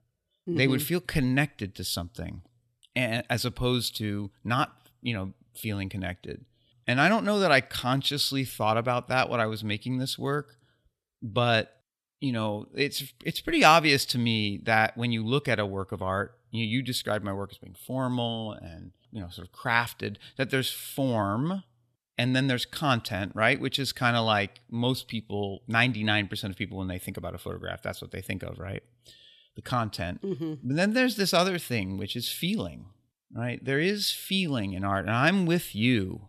They would feel connected to something, and, as opposed to not, you know, feeling connected. And I don't know that I consciously thought about that when I was making this work, but you know, it's it's pretty obvious to me that when you look at a work of art, you you described my work as being formal and you know sort of crafted that there's form. And then there's content, right? Which is kind of like most people, 99% of people, when they think about a photograph, that's what they think of, right? The content. Mm-hmm. But then there's this other thing, which is feeling, right? There is feeling in art. And I'm with you,